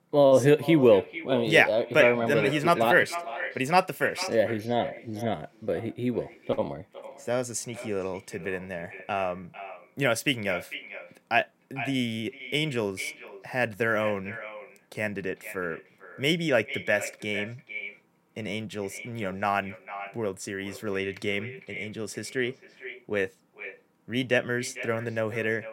Well, he, he will. I mean, yeah, if but I remember, then he's not the first. But he's not the first. Yeah, he's not. He's not, but he, he will. Don't worry. So that was a sneaky little tidbit in there. Um, You know, speaking of, I the Angels had their own candidate for maybe like the best game in Angels, you know, non-World Series related game in Angels history with Reed Detmers throwing the no-hitter,